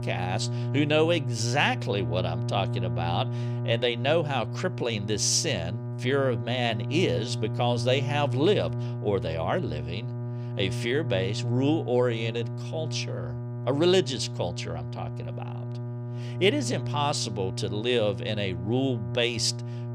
who know exactly what I'm talking about, and they know how crippling this sin, fear of man, is because they have lived, or they are living, a fear based, rule oriented culture, a religious culture. I'm talking about. It is impossible to live in a rule based